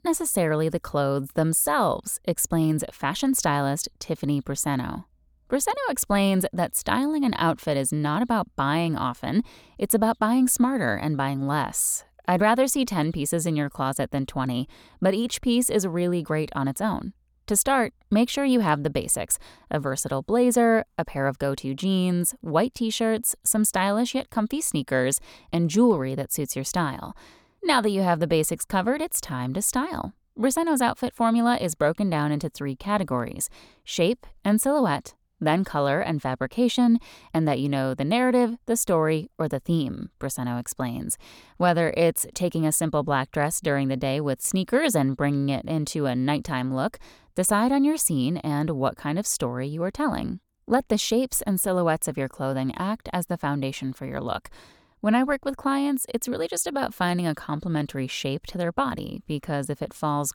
necessarily the clothes themselves," explains fashion stylist Tiffany Brissetto. Brissetto explains that styling an outfit is not about buying often, it's about buying smarter and buying less. "I'd rather see ten pieces in your closet than twenty, but each piece is really great on its own to start make sure you have the basics a versatile blazer a pair of go-to jeans white t-shirts some stylish yet comfy sneakers and jewelry that suits your style now that you have the basics covered it's time to style rosano's outfit formula is broken down into three categories shape and silhouette then color and fabrication, and that you know the narrative, the story, or the theme. Brisseno explains, whether it's taking a simple black dress during the day with sneakers and bringing it into a nighttime look. Decide on your scene and what kind of story you are telling. Let the shapes and silhouettes of your clothing act as the foundation for your look. When I work with clients, it's really just about finding a complementary shape to their body, because if it falls